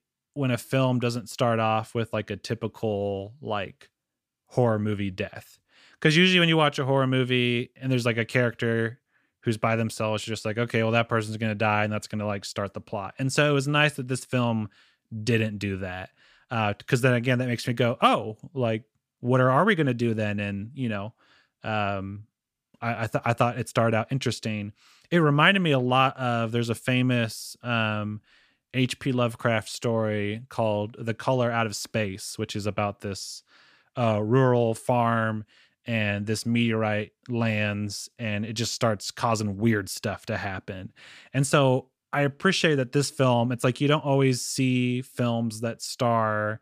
when a film doesn't start off with like a typical like horror movie death. Because usually, when you watch a horror movie and there's like a character who's by themselves, you're just like, okay, well, that person's gonna die and that's gonna like start the plot. And so it was nice that this film didn't do that. Because uh, then again, that makes me go, oh, like, what are, are we gonna do then? And, you know, um, I, I, th- I thought it started out interesting. It reminded me a lot of there's a famous um, H.P. Lovecraft story called The Color Out of Space, which is about this uh, rural farm. And this meteorite lands and it just starts causing weird stuff to happen. And so I appreciate that this film, it's like you don't always see films that star